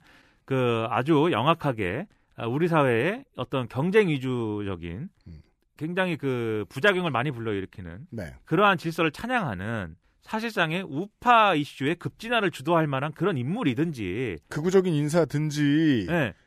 그 아주 영악하게 우리 사회의 어떤 경쟁 위주적인 굉장히 그 부작용을 많이 불러일으키는 네. 그러한 질서를 찬양하는 사실상의 우파 이슈의 급진화를 주도할 만한 그런 인물이든지. 극우적인 인사든지. 네.